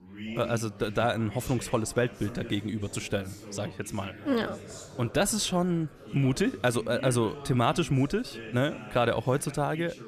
also da ein hoffnungsvolles Weltbild dagegenüber zu sage ich jetzt mal. Ja. Und das ist schon mutig, also, also thematisch mutig, ne? Gerade auch heutzutage,